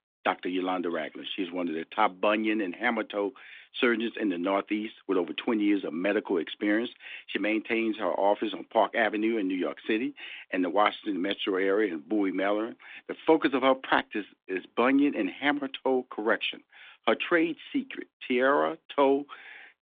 Dr. Yolanda Ragland. She's one of the top bunion and hammer toe surgeons in the Northeast with over 20 years of medical experience. She maintains her office on Park Avenue in New York City and the Washington Metro area in Bowie, Maryland. The focus of her practice is bunion and hammer toe correction. Her trade secret, tiara toe